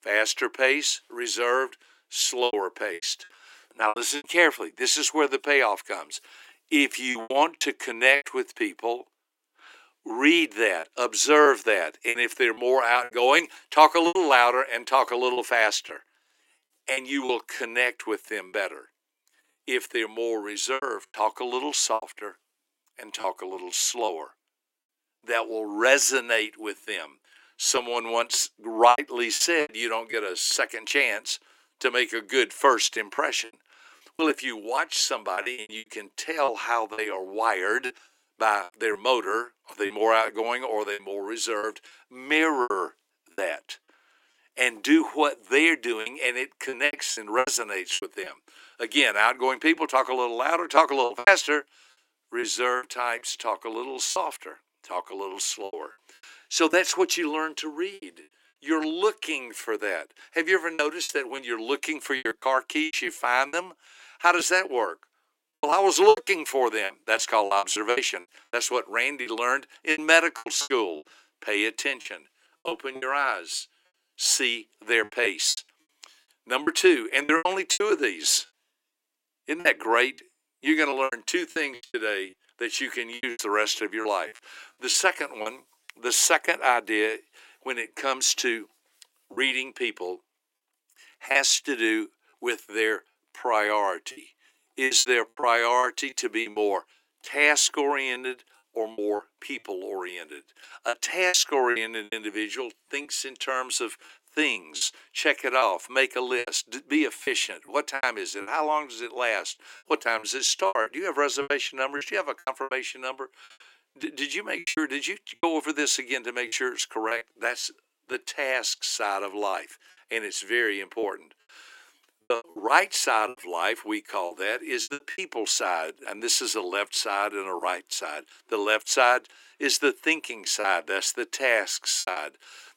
faster pace reserved slower paced now listen carefully this is where the payoff comes if you want to connect with people Read that, observe that. And if they're more outgoing, talk a little louder and talk a little faster, and you will connect with them better. If they're more reserved, talk a little softer and talk a little slower. That will resonate with them. Someone once rightly said, You don't get a second chance to make a good first impression. Well, if you watch somebody and you can tell how they are wired, by their motor, are they more outgoing or are they more reserved? Mirror that and do what they're doing, and it connects and resonates with them. Again, outgoing people talk a little louder, talk a little faster. Reserved types talk a little softer, talk a little slower. So that's what you learn to read. You're looking for that. Have you ever noticed that when you're looking for your car keys, you find them? How does that work? Well, I was looking for them. That's called observation. That's what Randy learned in medical school. Pay attention, open your eyes, see their pace. Number two, and there are only two of these. Isn't that great? You're going to learn two things today that you can use the rest of your life. The second one, the second idea when it comes to reading people has to do with their priority. Is their priority to be more task oriented or more people oriented? A task oriented individual thinks in terms of things check it off, make a list, be efficient. What time is it? How long does it last? What time does it start? Do you have reservation numbers? Do you have a confirmation number? D- did you make sure? Did you go over this again to make sure it's correct? That's the task side of life, and it's very important. The right side of life, we call that, is the people side. And this is a left side and a right side. The left side is the thinking side, that's the task side.